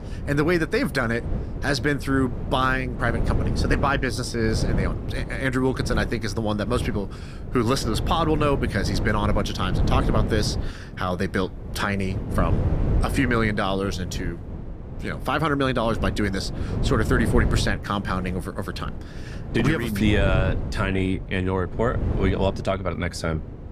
And the way that they've done it has been through buying private companies. So they buy businesses and they own them. A- Andrew Wilkinson, I think, is the one that most people who listen to this pod will know because he's been on a bunch of times and talked about this, how they built Tiny from a few million dollars into, you know $500 million by doing this sort of 30-40% compounding over, over time did we you have read few- the uh, tiny annual report we'll have to talk about it next time